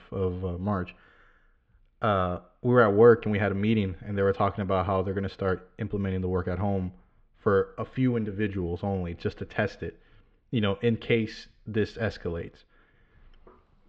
of uh, March. Uh, we were at work and we had a meeting and they were talking about how they're going to start implementing the work at home for a few individuals only just to test it you know in case this escalates.